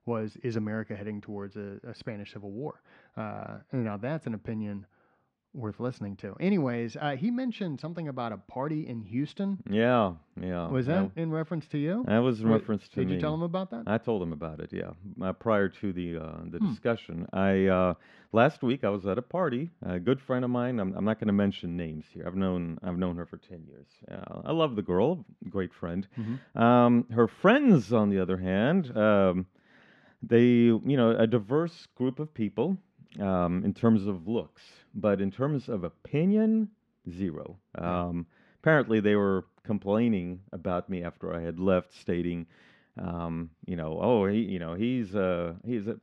Was is America heading towards a, a Spanish Civil War? Uh, now, that's an opinion worth listening to. Anyways, uh, he mentioned something about a party in Houston. Yeah, yeah. Was that yeah. in reference to you? That was in reference Wait, to did me. Did you tell him about that? I told him about it. Yeah, prior to the uh, the discussion, hmm. I uh, last week I was at a party. A good friend of mine. I'm, I'm not going to mention names here. I've known I've known her for ten years. Yeah, I love the girl. Great friend. Mm-hmm. Um, her friends, on the other hand. Um, they, you know, a diverse group of people, um, in terms of looks, but in terms of opinion, zero. Um, apparently, they were complaining about me after I had left, stating, um, you know, oh, he, you know, he's uh, he's